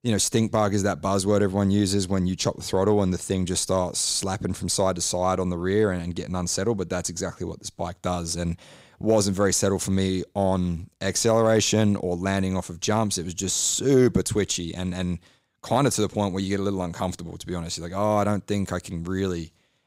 you know stink bug is that buzzword everyone uses when you chop the throttle and the thing just starts slapping from side to side on the rear and, and getting unsettled. but that's exactly what this bike does and it wasn't very settled for me on acceleration or landing off of jumps. It was just super twitchy and and, Kind of to the point where you get a little uncomfortable, to be honest. You're like, oh, I don't think I can really.